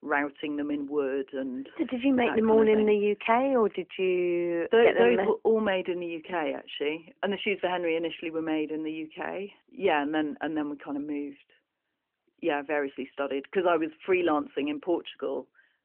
routing them in wood. And so, did you make them all in the UK or did you? Th- those them? were all made in the UK, actually. And the shoes for Henry initially were made in the UK. Yeah. And then, and then we kind of moved, yeah, variously studied because I was freelancing in Portugal